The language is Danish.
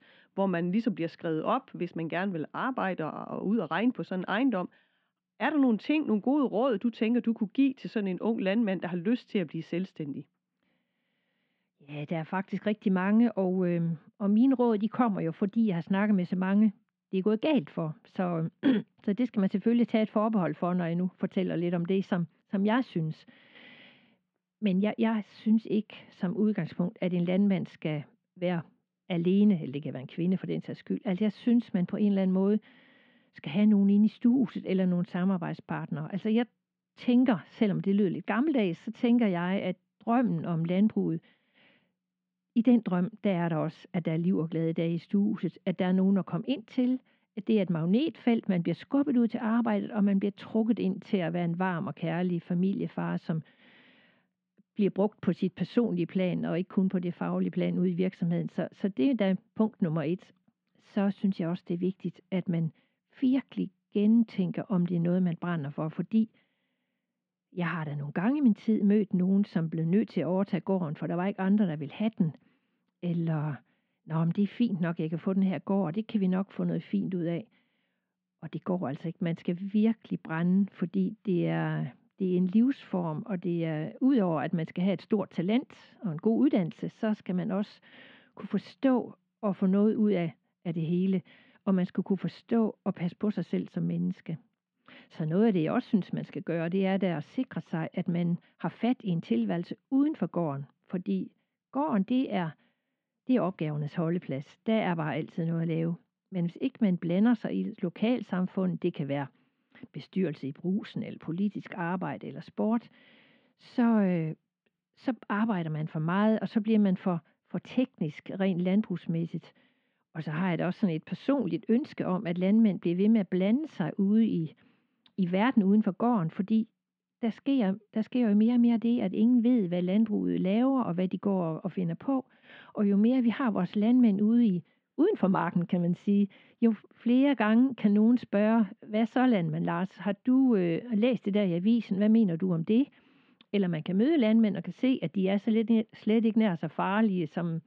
hvor man ligesom bliver skrevet op, hvis man gerne vil arbejde og ud og regne på sådan en ejendom. Er der nogle ting, nogle gode råd, du tænker, du kunne give til sådan en ung landmand, der har lyst til at blive selvstændig? Ja, der er faktisk rigtig mange, og, øh, og mine råd de kommer jo, fordi jeg har snakket med så mange det er gået galt for, så, så det skal man selvfølgelig tage et forbehold for, når jeg nu fortæller lidt om det, som, som jeg synes. Men jeg, jeg synes ikke som udgangspunkt, at en landmand skal være alene, eller det kan være en kvinde for den sags skyld. Altså jeg synes, man på en eller anden måde skal have nogen inde i stuset eller nogle samarbejdspartnere. Altså jeg tænker, selvom det lyder lidt gammeldags, så tænker jeg, at drømmen om landbruget, i den drøm, der er der også, at der er liv og glæde i dag i stuehuset, at der er nogen at komme ind til, at det er et magnetfelt, man bliver skubbet ud til arbejdet, og man bliver trukket ind til at være en varm og kærlig familiefar, som bliver brugt på sit personlige plan og ikke kun på det faglige plan ude i virksomheden. Så, så det er da punkt nummer et. Så synes jeg også, det er vigtigt, at man virkelig gentænker, om det er noget, man brænder for, fordi... Jeg har da nogle gange i min tid mødt nogen, som blev nødt til at overtage gården, for der var ikke andre, der ville have den. Eller, nå, men det er fint nok, jeg kan få den her gård, og det kan vi nok få noget fint ud af. Og det går altså ikke. Man skal virkelig brænde, fordi det er, det er en livsform, og det er udover, at man skal have et stort talent og en god uddannelse, så skal man også kunne forstå og få noget ud af, af det hele. Og man skal kunne forstå og passe på sig selv som menneske. Så noget af det, jeg også synes, man skal gøre, det er der at sikre sig, at man har fat i en tilværelse uden for gården. Fordi gården, det er, det opgavernes holdeplads. Der er bare altid noget at lave. Men hvis ikke man blander sig i et lokalsamfund, det kan være bestyrelse i brusen eller politisk arbejde, eller sport, så, så, arbejder man for meget, og så bliver man for, for teknisk, rent landbrugsmæssigt. Og så har jeg da også sådan et personligt ønske om, at landmænd bliver ved med at blande sig ude i, i verden uden for gården, fordi der sker, der sker jo mere og mere det, at ingen ved, hvad landbruget laver og hvad de går og finder på. Og jo mere vi har vores landmænd ude i, uden for marken kan man sige, jo flere gange kan nogen spørge, hvad så landmand Lars, har du øh, læst det der i avisen? Hvad mener du om det? Eller man kan møde landmænd og kan se, at de er så lidt, slet ikke nær så farlige, som,